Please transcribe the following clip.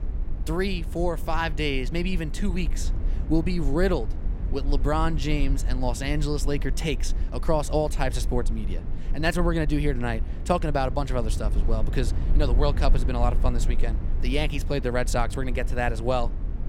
three, four, five days, maybe even two weeks, will be riddled with LeBron James and Los Angeles Laker takes across all types of sports media, and that's what we're going to do here tonight, talking about a bunch of other stuff as well, because you know the World Cup has been a lot of fun this weekend. The Yankees played the Red Sox. We're going to get to that as well,